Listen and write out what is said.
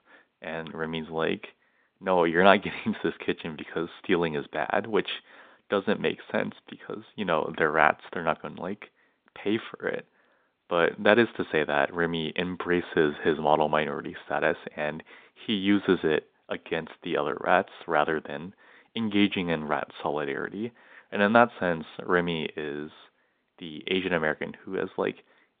And Remy's like, no, you're not getting into this kitchen because stealing is bad, which doesn't make sense because, you know, they're rats. They're not going to, like, pay for it. But that is to say that Remy embraces his model minority status and he uses it against the other rats rather than engaging in rat solidarity and in that sense remy is the asian american who has like